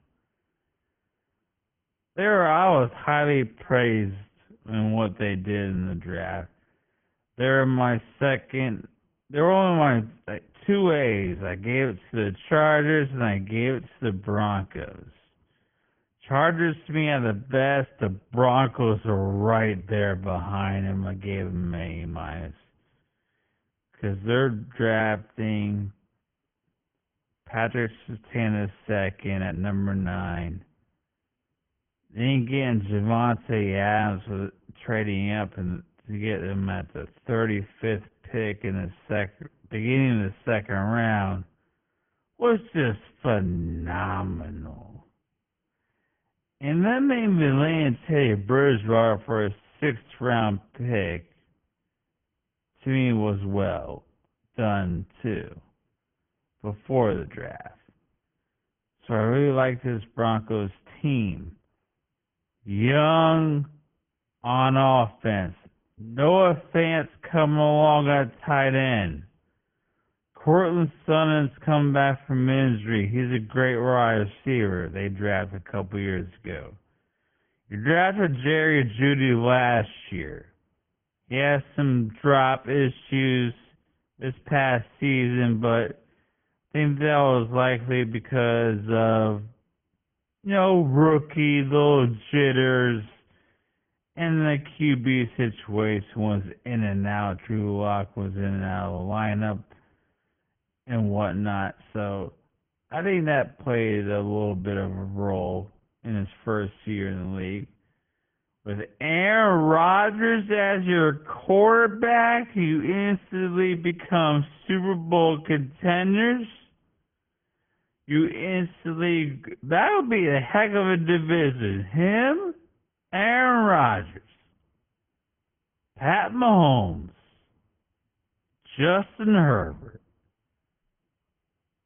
They were, I was highly praised in what they did in the draft. They're my second. They're only my like, two A's. I gave it to the Chargers, and I gave it to the Broncos. Chargers to me are the best. The Broncos are right there behind them. I gave them an A minus because they're drafting Patrick the second at number nine. Then getting Javante Adams with, trading up and, to get them at the thirty fifth pick in the second beginning of the second round. Was just phenomenal. And then maybe laying Teddy Bridgewater for a sixth round pick to me was well done too before the draft. So I really like this Broncos team. Young on offense. Noah offense coming along at tight end. Cortland has coming back from injury. He's a great wide receiver. They drafted a couple of years ago. You drafted Jerry Judy last year. He has some drop issues this past season, but I think that was likely because of, you know, rookie little jitters. And the QB situation was in and out. Drew Locke was in and out of the lineup and whatnot. So I think that played a little bit of a role in his first year in the league. With Aaron Rodgers as your quarterback, you instantly become Super Bowl contenders. You instantly, that would be a heck of a division. Him, Aaron Rodgers, Pat Mahomes, Justin Herbert.